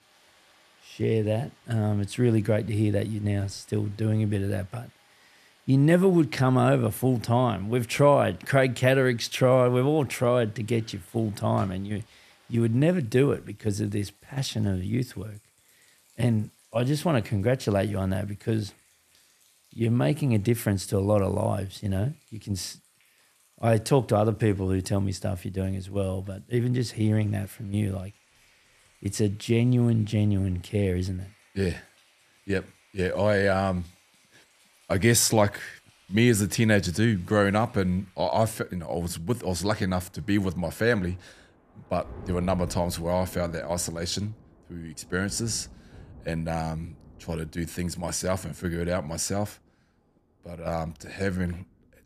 share that. Um, it's really great to hear that you're now still doing a bit of that. But you never would come over full time. We've tried, Craig Catterick's tried. We've all tried to get you full time, and you you would never do it because of this passion of youth work. And I just want to congratulate you on that because you're making a difference to a lot of lives. You know, you can. S- I talk to other people who tell me stuff you're doing as well, but even just hearing that from you, like it's a genuine, genuine care, isn't it? Yeah. Yep. Yeah. I um I guess like me as a teenager too, growing up and I felt you know, I was with I was lucky enough to be with my family, but there were a number of times where I found that isolation through experiences and um, try to do things myself and figure it out myself. But um to having